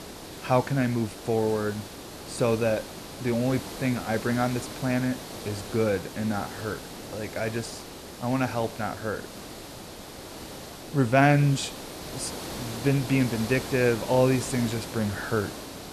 How can I move forward so that the only thing I bring on this planet is good and not hurt? Like, I just, I wanna help, not hurt. Revenge, Vin, being vindictive all these things just bring hurt